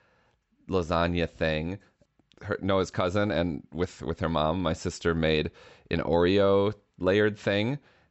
lasagna thing. Her, Noah's cousin and with, with her mom, my sister made an Oreo layered thing.